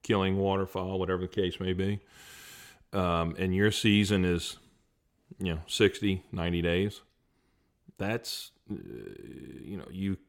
killing waterfowl whatever the case may be um, and your season is you know 60 90 days that's you know you